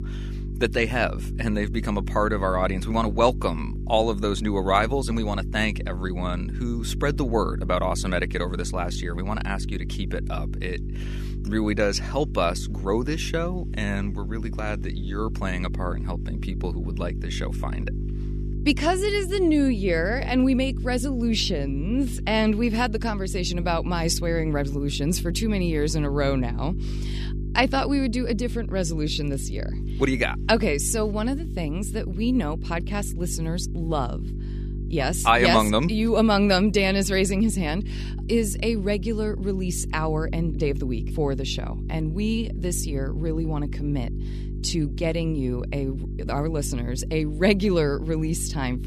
That they have, and they've become a part of our audience. We want to welcome all of those new arrivals, and we want to thank everyone who spread the word about awesome etiquette over this last year. We want to ask you to keep it up. It really does help us grow this show, and we're really glad that you're playing a part in helping people who would like this show find it. Because it is the new year, and we make resolutions, and we've had the conversation about my swearing resolutions for too many years in a row now. I thought we would do a different resolution this year. What do you got? Okay, so one of the things that we know podcast listeners love, yes, I yes, among them. You among them, Dan is raising his hand, is a regular release hour and day of the week for the show. And we this year really want to commit. To getting you, a, our listeners, a regular release time